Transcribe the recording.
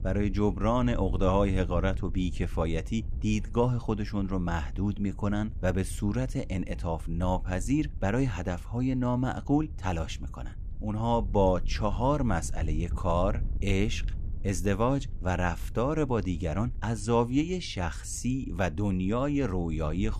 برای جبران اقده حقارت و بیکفایتی دیدگاه خودشون رو محدود می و به صورت انعطاف ناپذیر برای هدفهای نامعقول تلاش میکنند اونها با چهار مسئله کار، عشق، ازدواج و رفتار با دیگران از زاویه شخصی و دنیای رویایی